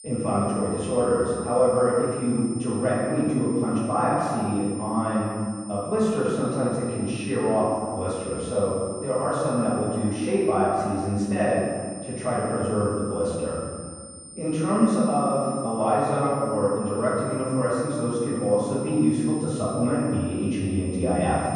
inflammatory disorders. However, if you directly do a punch biopsy on a blister, sometimes it can shear off the blister. So there are some that will do shape biopsies instead to try to preserve the blister. In terms of ELISA or indirect immunofluorescence, those can also be useful to supplement the H and E DIF.